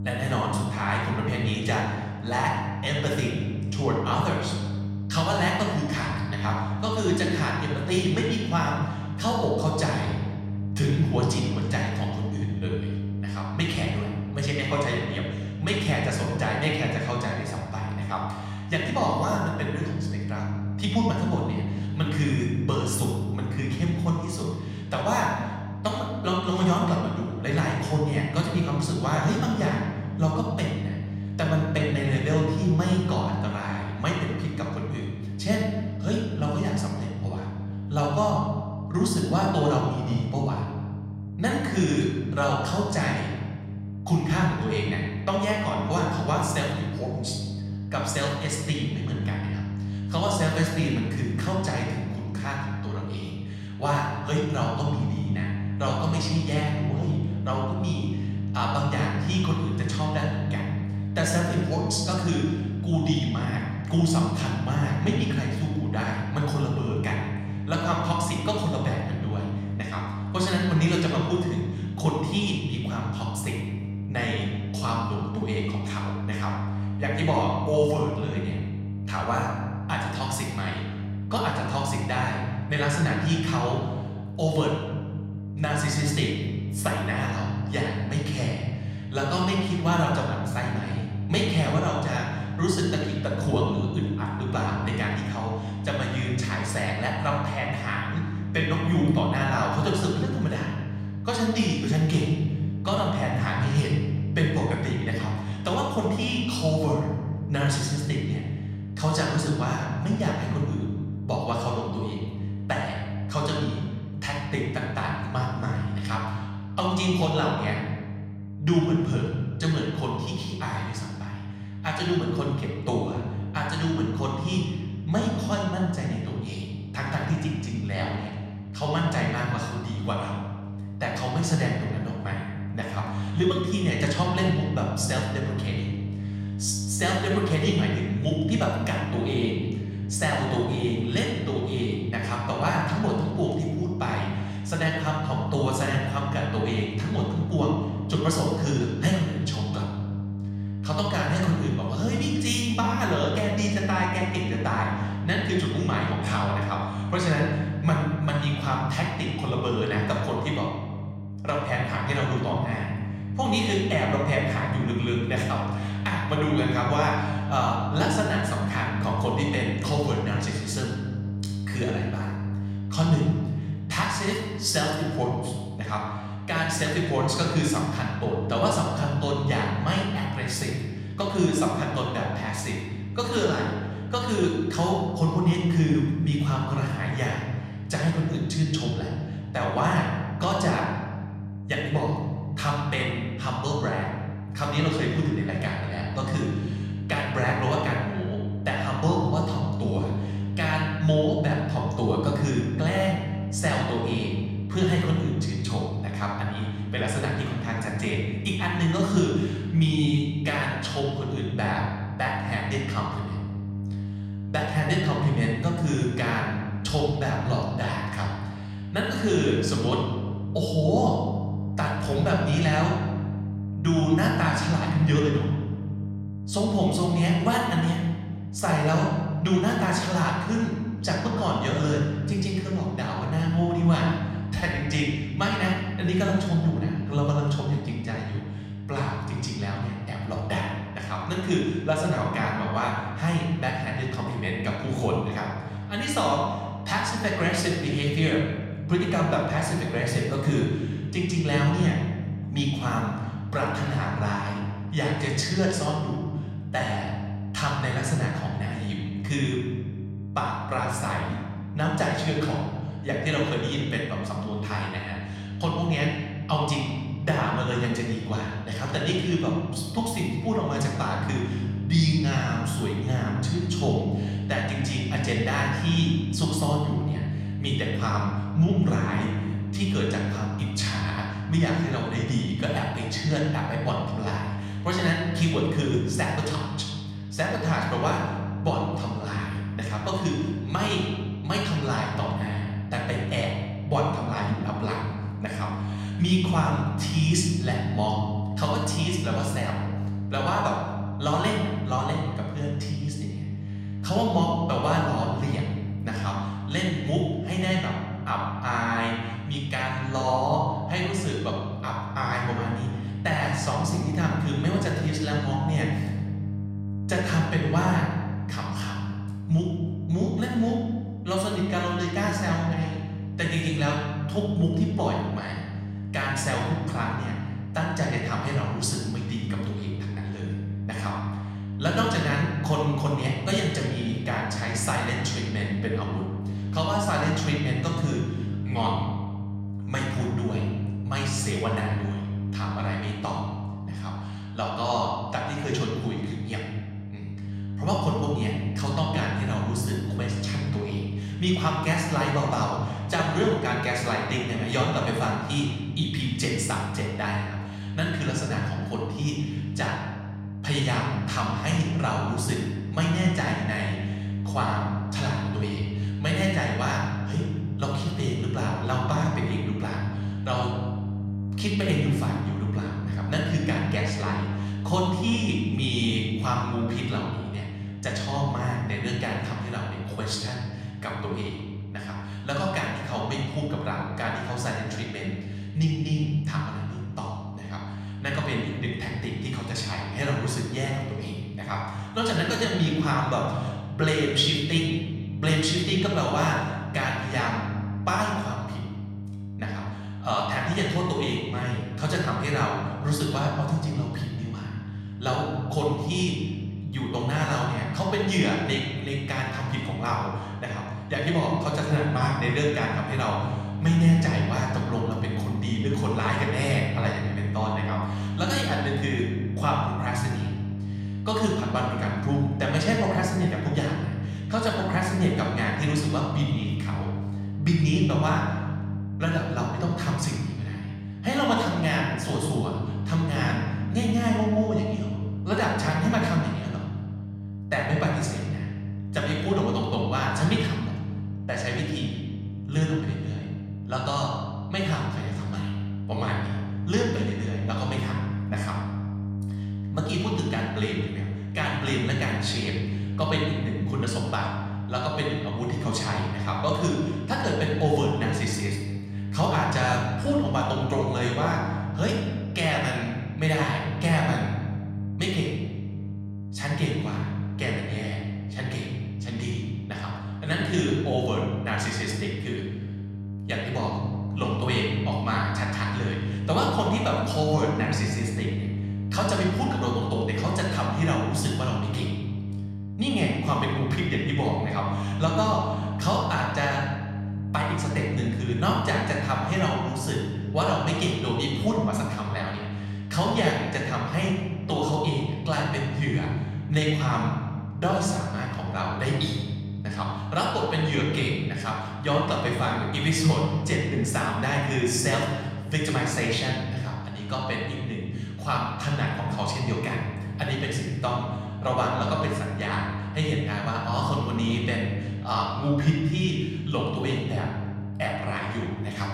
และแน่นอนสุดท้ายคนประเภทนี้จะแลก Empathy toward others เขาว่าแรกก็ค yep. right. right. yeah. right. so dies- mm-hmm. ือขาดนะครับก็คือจะขาด empathy ไม่มีความเข้าอกเข้าใจถึงหัวจิตหัวใจของคนอื่นเลยนะครับไม่แคร์ด้วยไม่ใช่แม่เข้าใจอย่างเดียวไม่แคร์จะสนใจไม่แคร์จะเข้าใจด้วยซ้ำไปนะครับอย่างที่บอกว่ามันเป็นเรื่องของสเปกตรัมที่พูดมาทั้งหมดเนี่ยมันคือเบอร์สุดมันคือเข้มข้นที่สุดแต่ว่าต้องลองลองย้อนกลับมาดูหลายๆคนเนี่ยก็จะมีความรู้สึกว่าเฮ้ยบางอย่างเราก็เป็นนะแต่มันเป็นในเลเวลที่ไม่ก่ออันตรายไม่เป็นพิษกับคนอื่นเช่นเฮ้ยเราก็อยากสําเร็จเปะวะเราก็รู้สึกว่าตัวเรามีดีเปะวะนั่นคือเราเข้าใจคุณค่าของตัวเองนะต้องแยกก่อนระหว่างขาว่า self importance กับ self esteem ไม่เหมือนกันนะครับเขาว่า self esteem มันคือเข้าใจถึงคุณค่าของตัวเราเองว่าเฮ้ยเราก็มีดีนะเราก็ไม่ใช่แย่นะเว้ยเราก็มีบางอย่างที่คนอื่นจะชอบได้เหมือนกันแต่ self importance ก็คือกูดีมากกูสำคัญมากไม่มีใครสู้กูได้มันคนละเบอร์กันนะ่ยและความท็อกซิกก็คนละแบบกันด้วยนะครับเพราะฉะนั้นวันนี้เราจะมาพูดถึงคนที่มีความท็อกซิกในความหลงตัวเองของเขานะครับอย่างที่บอก o v e r อเลยเนี่ยถามว่าอาจจะท็อกซิกไหมก็อาจจะท็อกซิกได้ในลักษณะที่เขา o v e r อร์นาซิส i ิสติกใส่หน้าเราอย่างไม่แคร์แล้วก็ไม่คิดว่าเราจะหมั่นไส้ไหมไม่แคร์ว่าเราจะรู้สึกตะขิตตะขวงหรืออึดอัดหรือเปล่าในการที่เขาจะมายืนฉายแสงและรำแพนหางเป็นนกยูงต่อหน้าเราเขาจะรู้สึกเป็นเรื่องธรรมดาก็ฉันดีก็ฉันเก่งก็รำพนหางให้เห็นเป็นปกตินะครับแต่ว่าคนที่ covert narcissistic เนี่ยเขาจะรู้สึกว่าไม่อยากให้คนอื่นบอกว่าเขาลงตัวเองแต่เขาจะมีแทคติกต่างๆมากมายนะครับเอาจริงๆคนเหล่านี้ดูเผินๆจะเหมือนคนที่ขี้อายด้วยซ้ำไปอาจจะดูเหมือนคนเก็บตัวอาจจะดูเหมือนคนที่ไม่ค่อยมั่นใจในตัวเองทั้งๆที่จริงๆแล้วเนี่ยเขามั่นใจมากกว่าเขาดีกว่าเราแต่เขาไม่แสดงตรงนั้นออกมานะครับหรือบางทีเนี่ยจะชอบเล่นมุกแบบ self-deprecating self-deprecating หมายถึงมุกที่แบบกัดตัวเองแซวตัวเองเล่นตัวเองนะครับแต่ว่าทั้งหมดทั้งปวงที่พูดไปแสดงความถ่อมตัวแสดงความกัดตัวเองทั้งหมดทั้งปวงจุดประสงค์คือให้คนอื่นชมกลับเขาต้องการให้คนอื่นบอกว่าเฮ้ยไม่จริงบ้าเหรอแกดีจะตายแกเก่งจะตายนั่นคือจุดมุ่งหมายของเขานะครับเพราะฉะนั้นมันมันมีความแท็กติกคนละเบอร์นะกับคนที่แบบรำแพนหางให้เราดูต่อหน้าพวกนี้คือแอบรำแพนหางอยู่ลึกๆนะครับอะมาดูกันครับว่า,าลักษณะสำคัญของคนที่เป็น covert narcissism คืออะไรบ้างข้อหนึ่ง passive self importance นะครับการ self importance ก็คือสำคัญตนแต่ว่าสำคัญตนอย่างไม่ agressive ก็คือสำคัญตนแบบ passive ก็คืออะไรก็คือเขาคนพวกนี้คือมีความกระหายอยากจะให้คนอื่นชื่นชมแหละแต่ว่าก็จะอย่างที่บอกทําเป็น humble brag คานี้เราเคยพูดถึงในรายการมาแล้ว,ก,ก, move, ว,ก,วก็คือการ brag แปลว่าการหมูแต่ humble แปลว่าถ่อมตัวการโม้แบบถ่อมตัวก็คือแกล้งแซวตัวเองเพื่อให้คนอื่นชื่นชมนะครับอันนี้เป็นลักษณะที่ค่อนข้างชัดเจนอีกอันนึงก็คือมีการชมคนอื่นแบบ backhanded compliment backhanded compliment ก็คือการชมแบบหลอกด่าครับนั่นก็คือสมมติโอ้โหตัดผมแบบนี้แล้วดูหน้าตาฉลาดขึ้นเยอะเลยเนาะทรงผมทรงนี้แว่นอันเนี้ยใส่แล้วดูหน้าตาฉลาดขึ้นจากเมื่อก่อนเยอะเลยจริงๆคือหลอกด่าว่าหน้างูนี่ว่าแต่จริงๆไม่นะอันนี้กําลังชมอยู่นะเรากําลังชมอย่างจริงใจอยู่เปล่าจริงๆแล้วเนี่ยแอบหลอกด่านะครับนั่นคือลักษณะของการบบว่าให้ backhanded compliment กับผู้คนนะครับอันนี้2 passive aggressive behavior พฤติกรรมแบบ passive aggressive ก็คือจริงๆแล้วเนี่ยมีความปรารถนาร้ายอยากจะเชือดซ่อนอยู่แต่ทำในลักษณะของหน้ายิ้มคือปากปราัยน้ำใจเชือดคออย่างที่เราเคยได้ยินเป็นแบบสำนวนไทยนะฮะคนพวกเนี้เอาจริงด่ามาเลยยังจะดีกว่านะครับแต่นี่คือแบบทุกสิ่งที่พูดออกมาจากปากคือดีงามสวยงามชื่นชมแต่จริงๆอเจนดาที่ซุกซ่อนอยู่เนี่ยมีแต่ความมุ่งร้ายที่เกิดจากความอิจฉาไม่อยากให้เราได้ดีก็แอบไปเชื่อแอบไปบ่อนทำลายเพราะฉะนั้นคีย์เวิร์ดคือ sabotage sabotage แปลว่าบ่อนทำลายนะครับก็คือไม่ไม่ทำลายต่อหน้าแต่ไปแอบบ่อนทำลายอยู่รับหลังนะครับมีความ tease และ mock เขาว่า tease แปลว่าแซวแปลว่าแบบล้อเล่นอะล้อเล่นกับเพื่อน tease อย่างเงี้ยเขาว่า mock แปลว่าล้อเลียนนะครับเล่นมุกให้ได้แบบอับอายมีการล้อให้รู้สึกแบบอับอายประมาณนี้แต่สองสิ่งที่ทำคือไม่ว่าจะ tease และ mock เนี่ยจะทำเป็นว่าขำขำมุกมุกเล่นมุกเราสนิทกันเราเลยกล้าแซวไงแต่จริงๆแล้วทุกมุกที่ปล่อยออกมาการแซวทุกครั้งเนี่ยตั้งใจจะทําให้เรารู้สึกไม่ดีกับตัวเองทั้งนั้นเลยนะครับแล้วนอกจากนั้นคนคนนี้ก็ยังจะมีการใช้ silence treatment เป็นอาวุธเขาว่า silence treatment ก็คืองอนไม่พูดด้วยไม่เสวนาด้วยถามอะไรไม่ตอบนะครับแล้วก็ตัดที่เคยชวนคุยคือเงียบเพราะว่าคนพวกนี้เขาต้องการให้เรารู้สึก question ตัวเองมีความ gaslight เบาๆจำเรื่องของการ gaslighting ได้ไหมย้อนกลับไปฟังที่ ep 737ได้นะครับนั่นคือลักษณะของคนที่จะพยายามทำให้เรารู้สึกไม่แน่ใจในความฉลาดของตัวเองไม่แน่ใจว่าเฮ้ยเราคิดไปเองหรือเปล่าเราบ้าไปเองหรือเปล่าเราคิดไปเองอยู่ฝ่ายเดียวหรือเปล่านะครับนั่นคือการแกสไลท์คนที่มีความงูพิษเหล่านี้เนี่ยจะชอบมากในเรื่องการทำให้เราเนี่ย question กับตัวเองนะครับแล้วก็การที่เขาไม่พูดกับเราการที่เขา Silent t r e a t มนต์นิ่งๆถามอะไรไม่ตอบนะครับนั่นก็เป็นอีกหนึ่งแท็กติกที่เขาจะใช้ให้เรารู้สึกแย่กับตัวเองนะครับนอกจากนั้นก็ยังมีความแบบ blame shifting blame shifting ก็แปลว่าการพยายามป้ายความผิดนะครับแทนที่จะโทษตัวเองไม่เขาจะทําให้เรารู้สึกว่าอ,อ๋อจริงๆเราผิดนี่ว่าแล้วคนที่อยู่ตรงหน้าเราเนี่ยเขาเป็นเหยื่อในในการทําผิดของเรานะครับอย่างที่บอกเขาจะถนัดมากในเรื่องการทําให้เราไม่แน่ใจว่าจากลงเราเป็นคนดีหรือคนร้ายกันแน่อะไรอย่างนี้เป็นต้นนะครับแล้วก็อีกอันหนึ่งคือความ procrastinate ก็คือผัดวันประกันพรุ่งแต่ไม่ใช่ procrastinate กับทุกอย่างเนะเขาจะ procrastinate กับงานที่รู้สึกว่าบินีเขาบินีแปลว่าระดับเราไม่ต้องทําสิ่งนี้ก็ได้ให้เรามาทํางานส่วนๆทํางานง่ายๆโง่ๆ,งๆอย่างนี้หรอระดับชั้นให้มาทําอย่างเนี้หรอแต่ไม่ปฏิเสธนะจะไม่พูดออกมาตรงๆว่าฉันไม่ทําหรอกแต่ใช้วิธีเลื่อนออกไปเรื่อยๆแล้วก็ไม่ทำใครจะทำใหม่ประมาณนี้เลื่อนไปเรื่อยๆแล้วก็ไม่ทํานะครับเมื่อกี้พูดถึงการเบลมใช่ไหมครับการเบลมและการเชมก็เป็นอีกหนึ่งคุณสมบัติแล้วก็เป็นหนึ่งอาวุธที่เขาใช้นะครับก็คือถ้าเกิดเป็น overt narcissist เขาอาจจะพูดออกมาตรงๆเลยว่าเฮ้ยแกมันไม่ได้แกมันไม่เก่งฉันเก่งกว่าแกมันแย่ฉันเก่งฉันดีนะครับอันนั้นคือ overt narcissistic คืออย่างที่บอกหลงตัวเองออกมาชัดๆเลยแต่ว่าคนที่แบบ covert narcissistic เนี่ยเขาจะไม่พูดกับเราตรงๆแต่เขาจะทำให้เรารู้สึกว่าเราไม่เก่งนี่ไงความเป็นงูพิษอย่างที่บอกนะครับแล้วก็เขาอาจจะไปอีกสเต็ปหนึ่งคือนอกจากจะทำให้เรารู้สึกว่าเราไม่เก่งโดยมีพูดออกมาสักคำแล้วเนี่ยเขายังจะทำให้ตัวเขาเองอะกลายเป็นเหยื่อในความด้อยสามารถของเราได้อีกนะร,รับบทเป็นเหยื่อเก่งนะครับย้อนกลับไปฟังอีพิโซด713ดได้คือ self vicimation t i z นะครับอันนี้ก็เป็นอีกหนึ่งความถนัดของเขาเช่นเดียวกันอันนี้เป็นสิ่งที่ต้องระวังแล้วก็เป็นสัญญาณให้เห็นได้ว่าอ๋อคนคนนี้เป็นงูพิษที่หลงตัวเองแบบแอบร้ายอยู่นะครับ